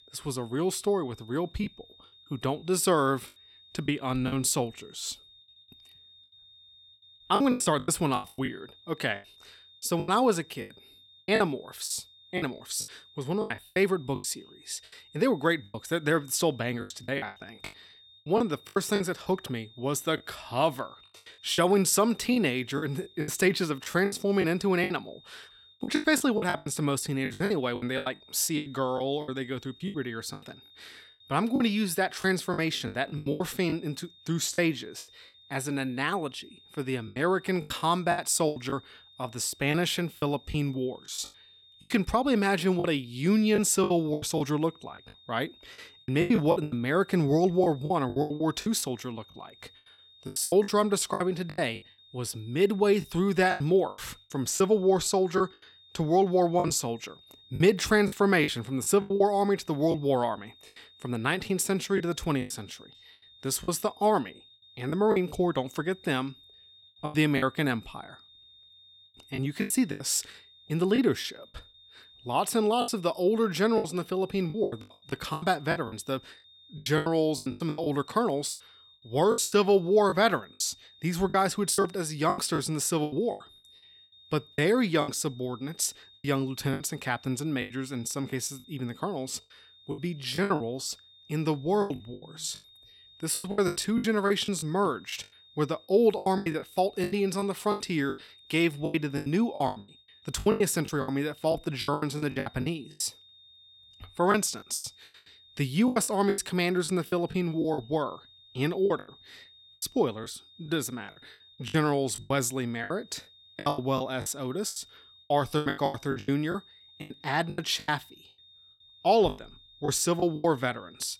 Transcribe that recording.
This was a real story with real people who don't deserve. To be unknown soldiers. I'm gonna start this one off weird. Okay, so when I was a kid, Animorphs. Animorphs was one of my favorite book series, and they were great books. They're, they're still bangers today, I think. One of the first things that hooked me was the cover, showing some teenager in the, in the stages of transforming into an animal, which is basically what happens to most teenagers anyway when they like see a girl or they go through puberty or something. But I'm going to use that transformation, that morphing into, through stages, as an analogy for the American combat soldier of the Spanish and Philippine Wars. You can probably imagine what a Union Civil War soldier looked like, right? And maybe what an American World War I or World War II soldier looked like. The soldier I'm describing today was midway through that morph from Civil War soldier to World War I soldier. Mid transformation from the Civil War Army to the World War Army, from the 19th century to the 20th century. This was the Army and the Marine Corps, don't forget them, of the American Empire. And you can see this in the leadership. Lots and lots of the older generals in the Philippine War, the, the combat veterans, the generals and some of the older colonels, were Civil War veterans. These were guys who had served as youngsters in the Civil War. But their young subordinates, the young lieutenants and captains and majors, and in some cases even the colonels, would be generals in the world wars. This is where the two generations merged, where the old army that fought Indians on the frontier gave way to the new army, the 20th century army that fought the Germans and the Japanese. For instance, the US Army's commanders in the Philippine War were in order. Spoilers, doesn't matter. Generals Wesley Merritt l. well s. otis, arthur macarthur, jr., and adna chaffee. all of them were civil war veterans.